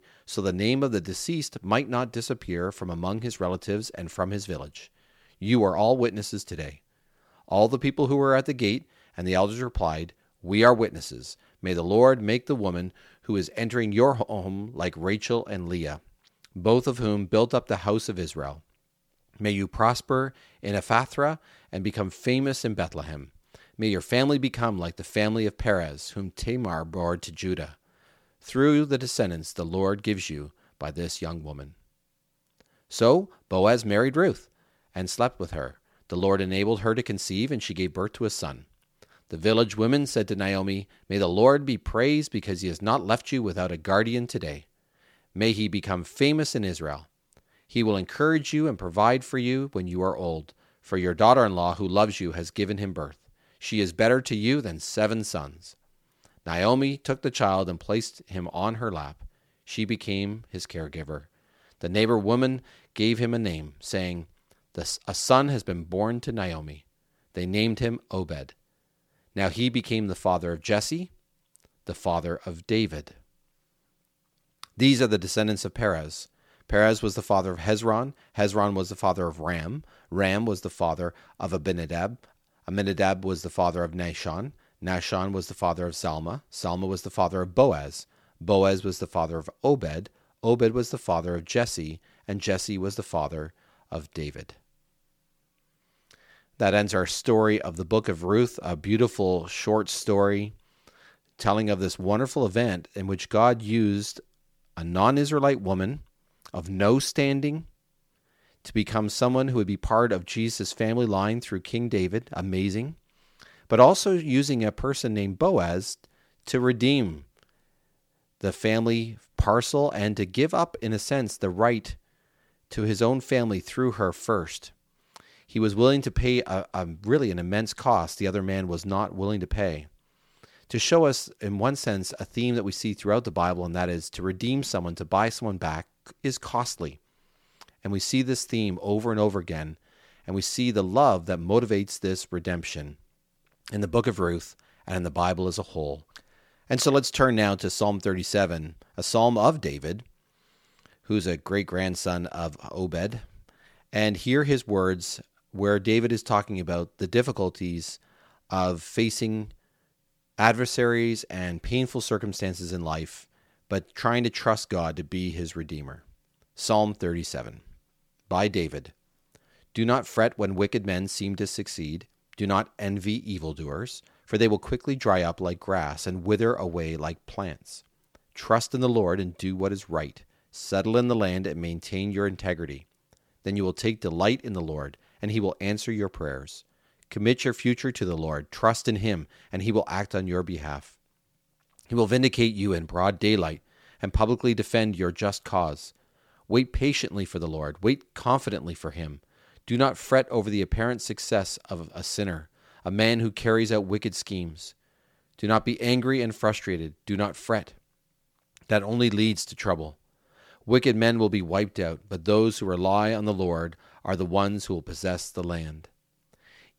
so the name of the deceased might not disappear from among his relatives and from his village. You are all witnesses today." All the people who were at the gate and the elders replied, "We are witnesses. May the Lord make the woman who is entering your home like Rachel and Leah, both of whom built up the house of Israel. May you prosper in Ephrathah and become famous in Bethlehem. May your family become like the family of Perez, whom Tamar bore to Judah, through the descendants the Lord gives you by this young woman." So, Boaz married Ruth and slept with her. The Lord enabled her to conceive and she gave birth to a son. The village woman said to Naomi, May the Lord be praised because he has not left you without a guardian today. May he become famous in Israel. He will encourage you and provide for you when you are old, for your daughter in law who loves you has given him birth. She is better to you than seven sons. Naomi took the child and placed him on her lap. She became his caregiver. The neighbor woman gave him a name, saying, a son has been born to Naomi. They named him Obed. Now he became the father of Jesse, the father of David. These are the descendants of Perez. Perez was the father of Hezron. Hezron was the father of Ram. Ram was the father of Abinadab. Abinadab was the father of Nashon. Nashon was the father of Salma. Salma was the father of Boaz. Boaz was the father of Obed. Obed was the father of Jesse. And Jesse was the father of David. That ends our story of the book of Ruth, a beautiful short story telling of this wonderful event in which God used a non Israelite woman of no standing to become someone who would be part of Jesus' family line through King David. Amazing. But also using a person named Boaz to redeem the family parcel and to give up, in a sense, the right to his own family through her first he was willing to pay a, a really an immense cost the other man was not willing to pay to show us in one sense a theme that we see throughout the bible and that is to redeem someone to buy someone back is costly and we see this theme over and over again and we see the love that motivates this redemption in the book of ruth and in the bible as a whole and so let's turn now to psalm 37 a psalm of david who's a great-grandson of obed and hear his words where David is talking about the difficulties of facing adversaries and painful circumstances in life, but trying to trust God to be his Redeemer. Psalm 37 By David, do not fret when wicked men seem to succeed. Do not envy evildoers, for they will quickly dry up like grass and wither away like plants. Trust in the Lord and do what is right. Settle in the land and maintain your integrity. Then you will take delight in the Lord and he will answer your prayers commit your future to the lord trust in him and he will act on your behalf he will vindicate you in broad daylight and publicly defend your just cause wait patiently for the lord wait confidently for him do not fret over the apparent success of a sinner a man who carries out wicked schemes do not be angry and frustrated do not fret that only leads to trouble wicked men will be wiped out but those who rely on the lord are the ones who will possess the land.